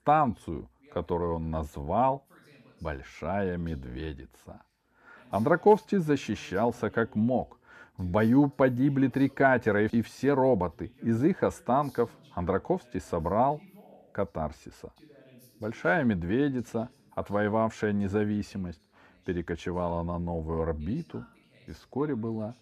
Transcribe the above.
которую он назвал «Большая медведица». Андраковский защищался как мог, в бою погибли три катера и все роботы. Из их останков Андраковский собрал катарсиса. Большая медведица, отвоевавшая независимость, перекочевала на новую орбиту и вскоре была